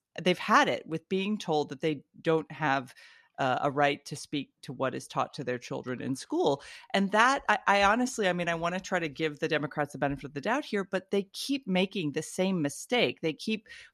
they've had it with being told that they don't have uh, a right to speak to what is taught to their children in school, and that I, I honestly, I mean, I want to try to give the Democrats the benefit of the doubt here, but they keep making the same mistake. They keep